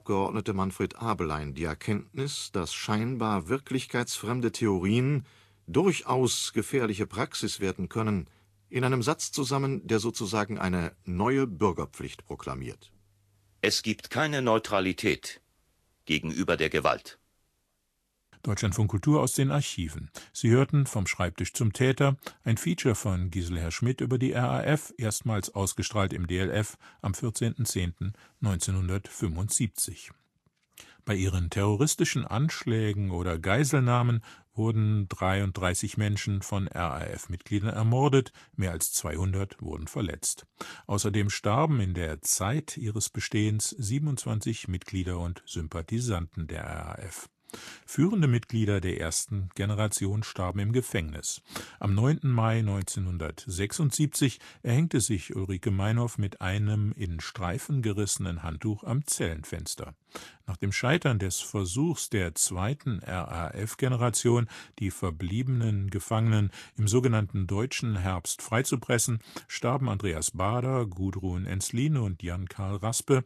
Manfred Abelein die Erkenntnis, dass scheinbar wirklichkeitsfremde Theorien durchaus gefährliche Praxis werden können, in einem Satz zusammen, der sozusagen eine neue Bürgerpflicht proklamiert. Es gibt keine Neutralität gegenüber der Gewalt von Kultur aus den Archiven. Sie hörten vom Schreibtisch zum Täter, ein Feature von Gisela Herr Schmidt über die RAF, erstmals ausgestrahlt im DLF am 14.10.1975. Bei ihren terroristischen Anschlägen oder Geiselnahmen wurden 33 Menschen von RAF-Mitgliedern ermordet, mehr als 200 wurden verletzt. Außerdem starben in der Zeit ihres Bestehens 27 Mitglieder und Sympathisanten der RAF. Führende Mitglieder der ersten Generation starben im Gefängnis. Am 9. Mai 1976 erhängte sich Ulrike Meinhoff mit einem in Streifen gerissenen Handtuch am Zellenfenster. Nach dem Scheitern des Versuchs der zweiten RAF-Generation, die verbliebenen Gefangenen im sogenannten Deutschen Herbst freizupressen, starben Andreas Bader, Gudrun enzline und Jan-Karl Raspe